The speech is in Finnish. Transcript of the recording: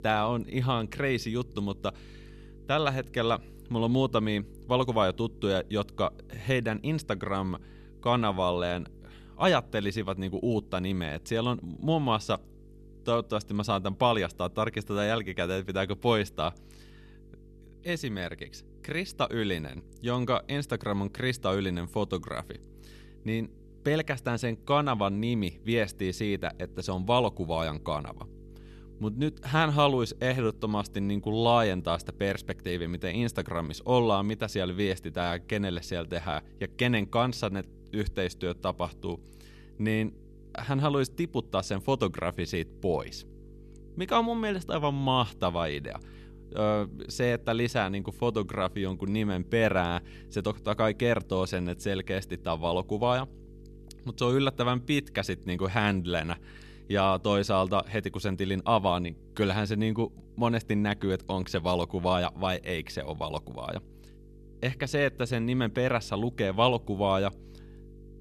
Tämä on ihan crazy juttu, mutta tällä hetkellä mulla on valokuvaaja tuttuja, jotka heidän Instagram-kanavalleen ajattelisivat niinku uutta nimeä. Et siellä on muun muassa, toivottavasti mä saan tämän paljastaa, tarkistetaan jälkikäteen, että pitääkö poistaa. Esimerkiksi Krista Ylinen, jonka Instagram on Kristaylinen Fotografi, niin pelkästään sen kanavan nimi viestii siitä, että se on valokuvaajan kanava. Mutta nyt hän haluaisi ehdottomasti niinku laajentaa sitä perspektiiviä, miten Instagramissa ollaan, mitä siellä viestitään ja kenelle siellä tehdään ja kenen kanssa ne yhteistyöt tapahtuu. Niin hän haluaisi tiputtaa sen fotografi siitä pois. Mikä on mun mielestä aivan mahtava idea. Se, että lisää niinku fotografi jonkun nimen perään, se totta kai kertoo sen, että selkeästi tämä on valokuvaaja. Mutta se on yllättävän pitkä sitten niinku handlenä. Ja toisaalta heti kun sen tilin avaa, niin kyllähän se niin kuin monesti näkyy, että onko se valokuvaaja vai eikö se ole valokuvaaja. Ehkä se, että sen nimen perässä lukee valokuvaaja,